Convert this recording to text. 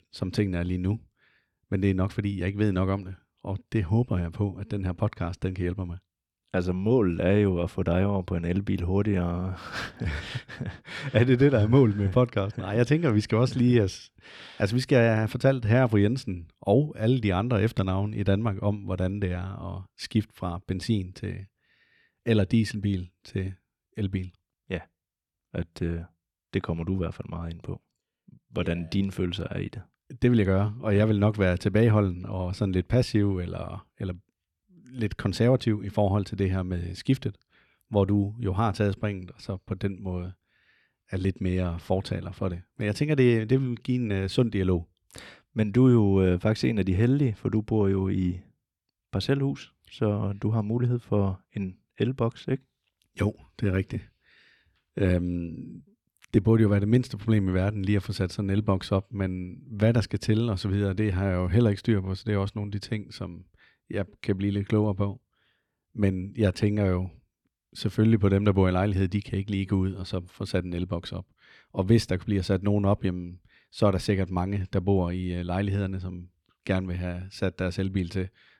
som tingene er lige nu. Men det er nok, fordi jeg ikke ved nok om det. Og det håber jeg på, at den her podcast den kan hjælpe mig. Altså målet er jo at få dig over på en elbil hurtigere. er det det, der er målet med podcasten? Nej, jeg tænker, vi skal også lige... At, altså vi skal have fortalt her fra Jensen og alle de andre efternavne i Danmark om, hvordan det er at skifte fra benzin til... eller dieselbil til elbil. Ja. at uh, Det kommer du i hvert fald meget ind på. Hvordan ja. dine følelser er i det. Det vil jeg gøre, og jeg vil nok være tilbageholden og sådan lidt passiv, eller... eller lidt konservativ i forhold til det her med skiftet, hvor du jo har taget springet, og så på den måde er lidt mere fortaler for det. Men jeg tænker, det, det vil give en uh, sund dialog. Men du er jo uh, faktisk en af de heldige, for du bor jo i parcelhus, så du har mulighed for en elboks, ikke? Jo, det er rigtigt. Øhm, det burde jo være det mindste problem i verden, lige at få sat sådan en elboks op, men hvad der skal til, og så videre, det har jeg jo heller ikke styr på, så det er også nogle af de ting, som jeg kan blive lidt klogere på. Men jeg tænker jo selvfølgelig på dem, der bor i lejlighed. De kan ikke lige gå ud og så få sat en elboks op. Og hvis der bliver sat nogen op, jamen, så er der sikkert mange, der bor i lejlighederne, som gerne vil have sat deres elbil til.